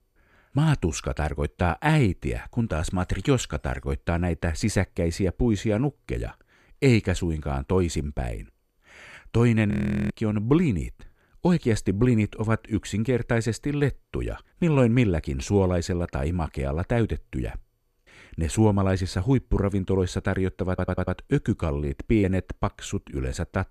Maatuska tarkoittaa äitiä, kun taas matrioska tarkoittaa näitä sisäkkäisiä puisia nukkeja, eikä suinkaan toisinpäin. Toinen esimerkki on blinit. Oikeasti blinit ovat yksinkertaisesti lettuja, milloin milläkin suolaisella tai makealla täytettyjä. Ne suomalaisissa huippuravintoloissa tarjottavat ökykallit, pienet, paksut, yleensä